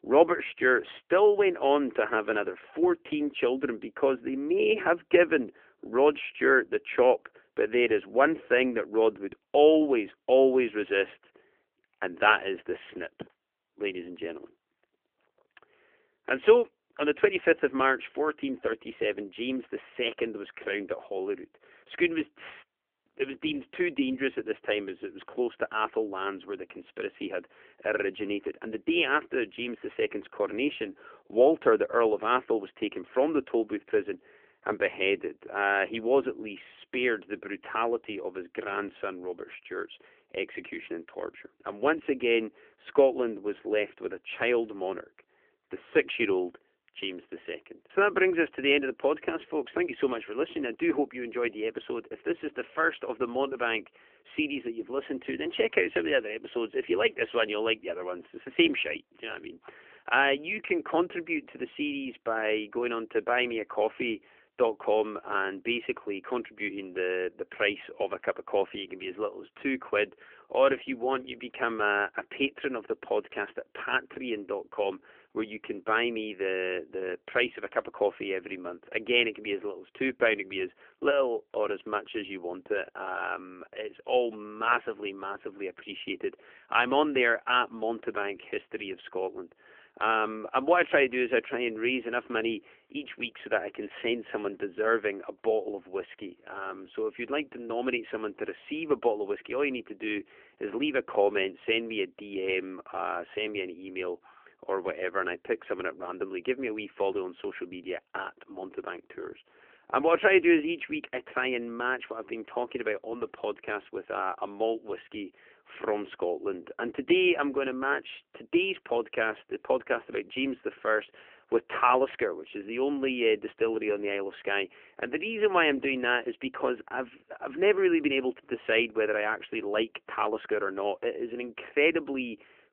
Robert Stewart still went on to have another 14 children because they may have given Rod Stewart the chop, but there is one thing that Rod would always, always resist, and that is the snip, ladies and gentlemen. And so, on the 25th of March 1437, James II was crowned at Holyrood. Schoon was t- it was deemed too dangerous at this time as it was close to Athol lands where the conspiracy had originated. And the day after James II's coronation, Walter, the Earl of Athol, was taken from the Tolbooth prison and beheaded. Uh, he was at least spared the brutality of his grandson Robert Stuart's execution and torture. And once again, Scotland was left with a child monarch, the six year old. James the Second. So that brings us to the end of the podcast, folks. Thank you so much for listening. I do hope you enjoyed the episode. If this is the first of the Montebank series that you've listened to, then check out some of the other episodes. If you like this one, you'll like the other ones. It's the same shite, do you know what I mean? Uh, you can contribute to the series by going on to Buy Me a Coffee. Dot com and basically contributing the, the price of a cup of coffee it can be as little as two quid or if you want you become a, a patron of the podcast at patreon.com where you can buy me the the price of a cup of coffee every month again it can be as little as two pounds it can be as little or as much as you want it um, it's all massively massively appreciated i'm on there at Montebank history of scotland um, and what I try to do is I try and raise enough money each week so that I can send someone deserving a bottle of whiskey. Um, so if you'd like to nominate someone to receive a bottle of whiskey, all you need to do is leave a comment, send me a DM, uh, send me an email, or whatever, and I pick someone at randomly. Give me a wee follow on social media at Montebank Tours. And what I try to do is each week I try and match what I've been talking about on the podcast with a, a malt whiskey from Scotland. And today I'm going to match today's podcast, the podcast about James the First, with Talisker, which is the only uh, distillery on the Isle of Skye. And the reason why I'm doing that is because I've I've never really been able to decide whether I actually like Talisker or not. It is an incredibly